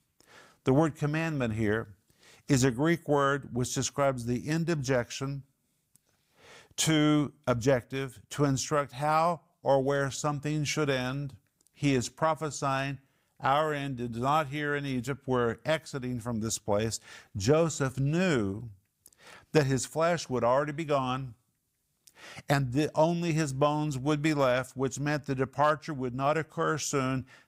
the word commandment here is a greek word which describes the end objection to objective to instruct how or where something should end he is prophesying our end is not here in egypt we're exiting from this place joseph knew that his flesh would already be gone and the, only his bones would be left which meant the departure would not occur soon